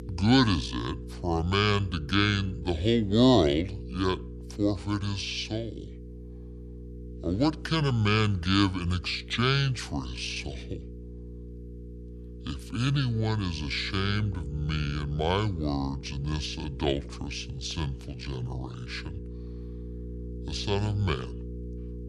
good is it for a man to gain the whole world yet forfeit his soul? Or what can a man give in exchange for his soul? If anyone is ashamed of me and my words in this adulterous and sinful generation, the Son of Man